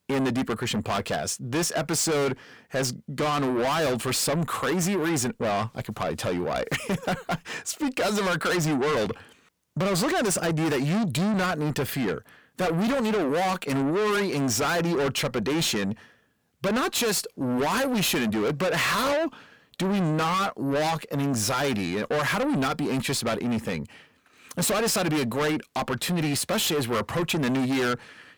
in the Deeper Christian podcast. This episode has gone wild for some crazy reason. Well, I could probably tell you why. it's because of our crazy world. But I was looking at this idea that you do not need to fear, that we don't need to walk in worry, anxiety or trepidation, but not just why we shouldn't do it, but how do we not walk in anxiety, or how do we not be anxious about anything? And so I decided to be a great opportunity, especially as we're approaching the new year,